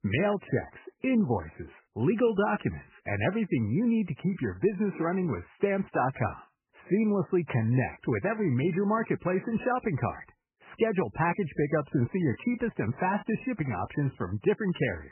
Mail checks, invoices, legal documents, and everything you need to keep your business running with Stamps.com seamlessly connect with every major marketplace and shopping cart. Schedule package pickups and see your cheapest and fastest shipping options from different